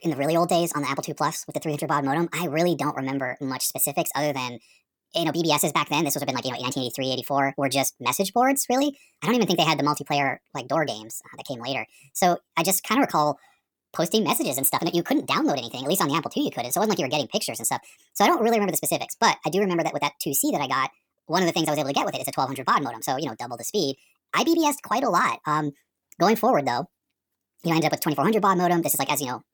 in the really old days on the apple ii plus with the 300 baud modem i really don't remember much specifics other than you know bbs's back then this was have been like you know 1983 84 were just message boards really i don't even think they had the multiplayer like door games uh, that came later so i just kind of recall posting messages and stuff and that you couldn't download anything at least on the apple II, you could and so it wasn't like you were getting pictures and stuff so i don't really remember the specifics but i do remember that with that 2c that i got one of the things i was able to get with it it's a 1200 baud modem so you know double the speed I bbs quite a lot. Um, going forward, though, you know, I ended up with twenty four hundred baud modem. This is like as you know,